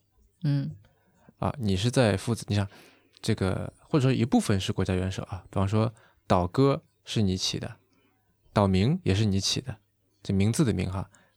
，嗯，啊，你是在负责你想这个或者说一部分是国家元首啊，比方说岛歌是你起的，岛名也是你起的，这名字的名哈